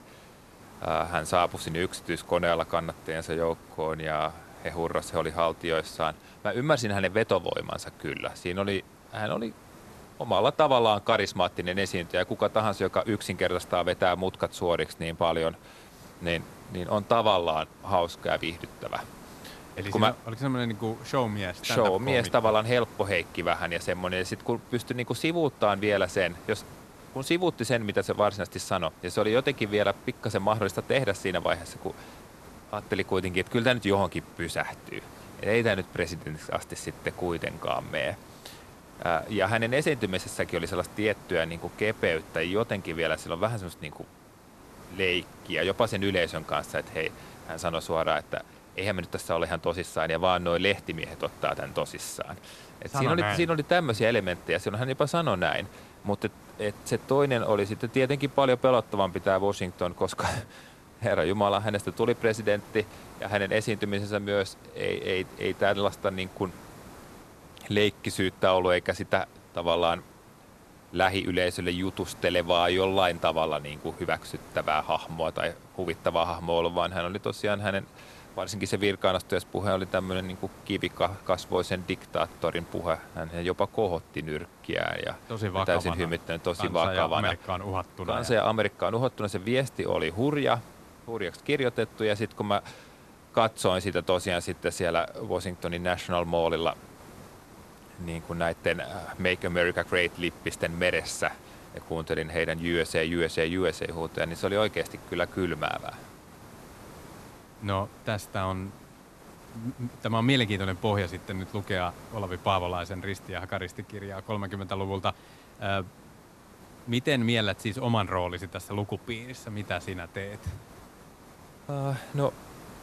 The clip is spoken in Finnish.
Hän saapui sinne yksityiskoneella kannattajansa joukkoon ja he hurras, he oli haltioissaan. Mä ymmärsin hänen vetovoimansa kyllä. Siinä oli, hän oli omalla tavallaan karismaattinen esiintyjä. Kuka tahansa, joka yksinkertaistaa vetää mutkat suoriksi niin paljon, niin, niin, on tavallaan hauska ja viihdyttävä. Eli se, semmoinen niin showmies? Show tämän tämän mies tämän. tavallaan helppo heikki vähän ja semmoinen. Sitten kun pystyi niin sivuuttaan vielä sen, jos kun sivuutti sen, mitä se varsinaisesti sanoi, ja se oli jotenkin vielä pikkasen mahdollista tehdä siinä vaiheessa, kun ajatteli kuitenkin, että kyllä tämä nyt johonkin pysähtyy. Että ei tämä nyt presidentiksi asti sitten kuitenkaan mene. Ja hänen esiintymisessäkin oli sellaista tiettyä niin kuin kepeyttä jotenkin vielä silloin vähän sellaista niin leikkiä jopa sen yleisön kanssa, että hei, hän sanoi suoraan, että eihän me nyt tässä ole ihan tosissaan, ja vaan noi lehtimiehet ottaa tämän tosissaan. Et Sano siinä, oli, siinä oli tämmöisiä elementtejä, siinä hän jopa sanoi näin, mutta et, et se toinen oli sitten tietenkin paljon pelottavampi tämä Washington, koska herra jumala, hänestä tuli presidentti, ja hänen esiintymisensä myös ei, ei, ei tällaista niin kuin leikkisyyttä ollut, eikä sitä tavallaan, lähiyleisölle jutustelevaa jollain tavalla niin kuin hyväksyttävää hahmoa tai huvittavaa hahmoa ollut, vaan hän oli tosiaan hänen, varsinkin se virkaanastojen puhe oli tämmöinen niin kuin kivikasvoisen diktaattorin puhe. Hän jopa kohotti nyrkkiään ja tosi vakavana. täysin hymyttänyt tosi Kansa vakavana. Amerikkaan uhattuna, uhattuna. ja, ja Amerikkaan uhattuna. Se viesti oli hurja, hurjaksi kirjoitettu ja sitten kun mä katsoin sitä tosiaan sitten siellä Washingtonin National Mallilla, niin kuin näiden Make America Great lippisten meressä ja kuuntelin heidän USA, USA, USA huutoja, niin se oli oikeasti kyllä kylmäävää. No tästä on, tämä on mielenkiintoinen pohja sitten nyt lukea Olavi Paavolaisen Risti ja Hakaristi 30-luvulta. Miten miellät siis oman roolisi tässä lukupiirissä, mitä sinä teet? Uh, no